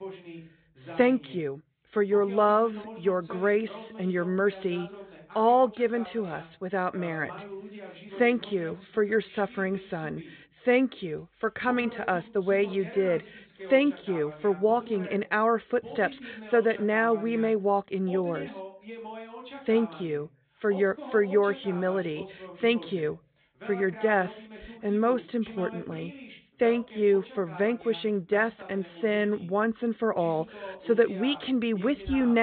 Thank you for your love, your grace, and your mercy, all given to us without merit. Thank you for your suffering, son. Thank you for coming to us the way you did. Thank you for walking in our footsteps so that now we may walk in yours. Thank you for your, for your humility. Thank you for your death, and most importantly, Thank you for vanquishing death and sin once and for all, so that we can be with you